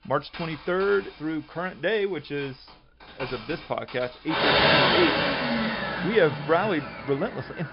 march 23rd through current day which is as of this podcast april 28th we have rallied relentlessly in